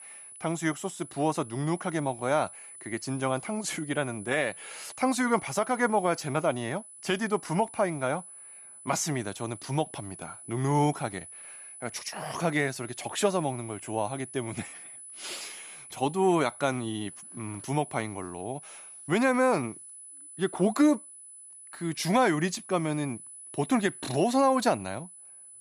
탕수육 소스 부어서 눅눅하게 먹어야 그게 진정한 탕수육이라는데, 탕수육은 바삭하게 먹어야 제맛 아니에요? 제디도 부먹파인가요? 맞습니다. 저는 부먹파입니다. 눅눅하게. 축축하게 해서 이렇게 적셔서 먹는 걸 좋아하기 때문에. 저도 약간 이, 음, 부먹파인 걸로. 왜냐면, 이게 고급 그 중화 요리집 가면은 보통 이렇게 부어서 나오지 않나요?